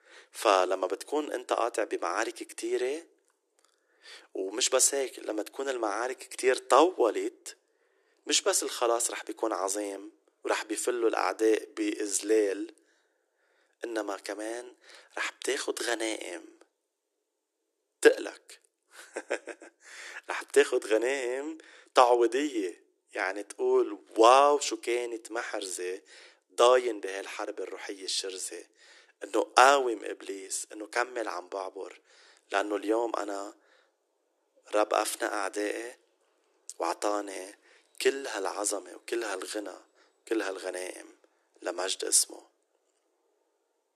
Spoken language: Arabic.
فلما بتكون أنت قاطع بمعارك كتيرة ومش بس هيك لما تكون المعارك كتير طولت مش بس الخلاص رح بيكون عظيم ورح بيفلوا الأعداء بإزلال إنما كمان رح بتاخد غنائم تقلك رح بتاخد غنائم تعودية يعني تقول واو شو كانت محرزة ضاين بهالحرب الروحية الشرزة انه قاوم ابليس انه كمل عم بعبر لانه اليوم انا رب افنى اعدائي وأعطاني كل هالعظمه وكل هالغنى وكل هالغنائم لمجد اسمه